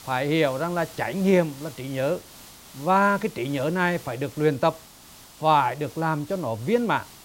phải hiểu rằng là trải nghiệm là trí nhớ và cái trí nhớ này phải được luyện tập phải được làm cho nó viên mãn